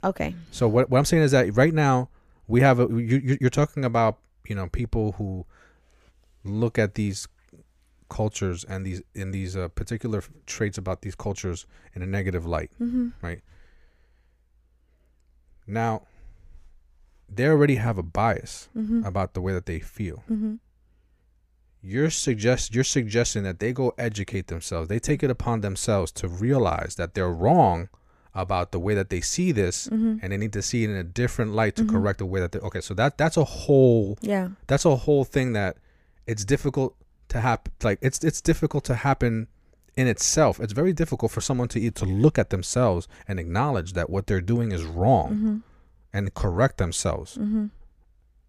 okay so what, what i'm saying is that right now we have a, you you're talking about you know people who look at these cultures and these in these uh, particular traits about these cultures in a negative light mm-hmm. right now they already have a bias mm-hmm. about the way that they feel mm-hmm you're suggest you're suggesting that they go educate themselves they take it upon themselves to realize that they're wrong about the way that they see this mm-hmm. and they need to see it in a different light to mm-hmm. correct the way that they okay so that, that's a whole yeah that's a whole thing that it's difficult to happen like it's it's difficult to happen in itself it's very difficult for someone to to look at themselves and acknowledge that what they're doing is wrong mm-hmm. and correct themselves. Mm-hmm.